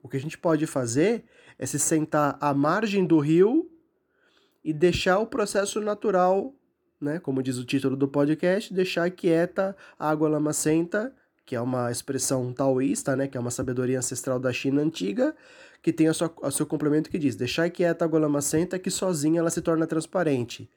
o que a gente pode fazer é se sentar à margem do rio e deixar o processo natural né, como diz o título do podcast, deixar quieta a água lamacenta, que é uma expressão taoísta, né, que é uma sabedoria ancestral da China antiga, que tem o a a seu complemento que diz, deixar quieta a água lamacenta, que sozinha ela se torna transparente.